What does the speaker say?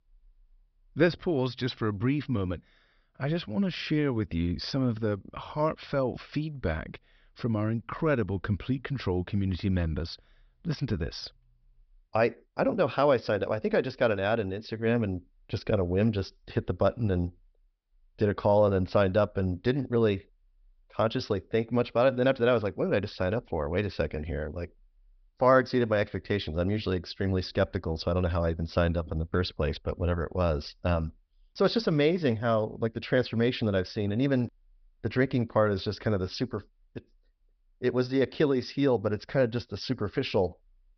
Let's pause just for a brief moment. I just want to share with you some of the heartfelt feedback from our incredible Complete Control community members. Listen to this. I, I don't know how I signed up. I think I just got an ad on Instagram and just got a whim, just hit the button and did a call, and then signed up, and didn't really consciously think much about it. And then after that, I was like, "What did I just sign up for?" Wait a second here—like, far exceeded my expectations. I'm usually extremely skeptical, so I don't know how I even signed up in the first place. But whatever it was, um, so it's just amazing how like the transformation that I've seen, and even the drinking part is just kind of the super—it it was the Achilles' heel, but it's kind of just a superficial